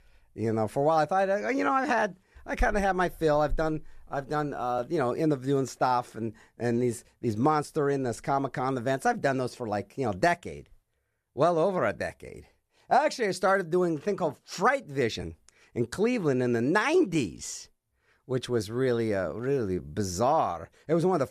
you know for a while i thought you know i've had i kind of had my fill i've done, I've done uh, you know interviewing stuff and, and these, these monster in this comic-con events i've done those for like you know a decade well over a decade actually i started doing a thing called fright vision in Cleveland in the 90s, which was really, uh, really bizarre. It was one of the